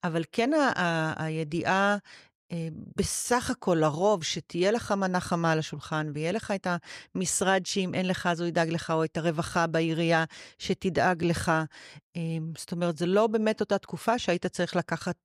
אבל כן הידיעה... Ee, בסך הכל, לרוב שתהיה לך מנה חמה על השולחן ויהיה לך את המשרד שאם אין לך אז הוא ידאג לך או את הרווחה בעירייה שתדאג לך. Ee, זאת אומרת, זה לא באמת אותה תקופה שהיית צריך לקחת